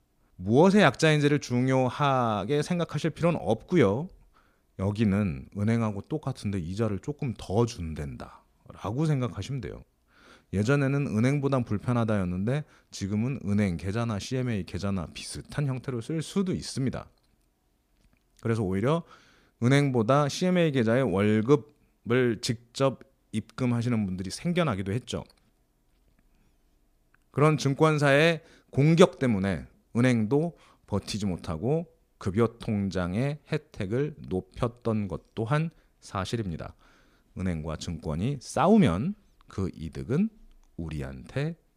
무엇의 약자인지를 중요하게 생각하실 필요는 없고요. 여기는 은행하고 똑같은데 이자를 조금 더준 된다라고 생각하시면 돼요. 예전에는 은행보다 불편하다였는데 지금은 은행 계좌나 CMA 계좌나 비슷한 형태로 쓸 수도 있습니다. 그래서 오히려 은행보다 CMA 계좌의 월급을 직접 입금하시는 분들이 생겨나기도 했죠. 그런 증권사의 공격 때문에 은행도 버티지 못하고 급여 통장의 혜택을 높였던 것도 한 사실입니다. 은행과 증권이 싸우면 그 이득은 우리한테